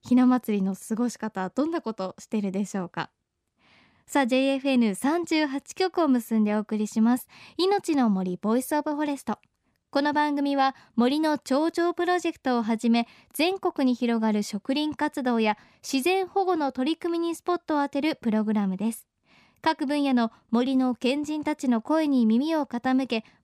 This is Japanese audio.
ひな祭りの過ごし方、どんなことをしてるでしょうか？さあ、jfn 三十八局を結んでお送りします。命の森ボイス・オブ・フォレスト。この番組は、森の頂上プロジェクトをはじめ、全国に広がる植林活動や自然保護の取り組みにスポットを当てるプログラムです。各分野の森の賢人たちの声に耳を傾け